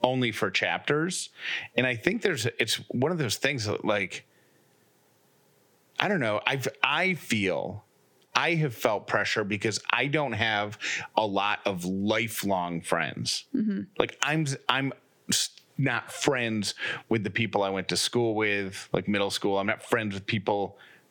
only for chapters, and I think there's—it's one of those things that, like, I don't know. I I feel. I have felt pressure because I don't have a lot of lifelong friends. Mm-hmm. Like I'm I'm not friends with the people I went to school with, like middle school. I'm not friends with people